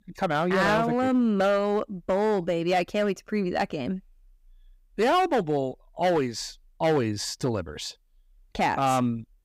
come out yet? Alamo, Alamo they... Bowl, baby! I can't wait to preview that game. The Alamo Bowl always always delivers. Cats. Um,